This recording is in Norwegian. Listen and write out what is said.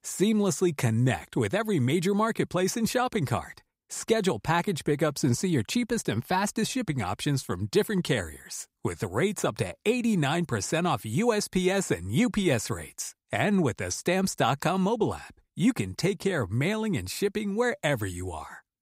seamlessly connect with every major marketplace and shopping cart. Schedule package pickups and see your cheapest and fastest shipping options from different carriers. With rates up to 89% off USPS and UPS rates. And with the Stamps.com mobile app, you can take care of mailing and shipping wherever you are.